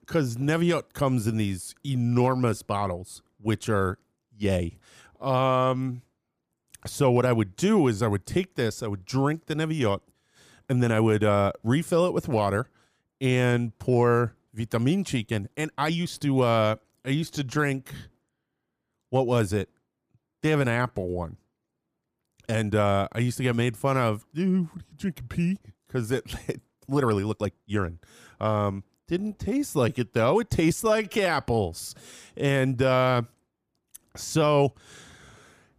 Neviot comes in these enormous bottles, which are yay. Um, So what I would do is I would take this, I would drink the Neviot. And then I would uh, refill it with water, and pour vitamin chicken. And I used to, uh, I used to drink, what was it? They have an apple one. And uh, I used to get made fun of, what are You drinking pee, because it, it literally looked like urine. Um, didn't taste like it though. It tastes like apples. And uh, so.